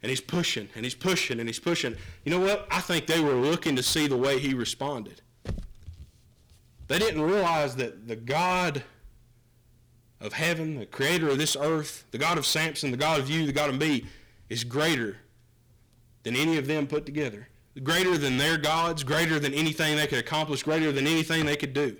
And he's pushing and he's pushing and he's pushing. You know what? I think they were looking to see the way he responded. They didn't realize that the God of heaven, the creator of this earth, the God of Samson, the God of you, the God of me, is greater than any of them put together greater than their gods, greater than anything they could accomplish, greater than anything they could do.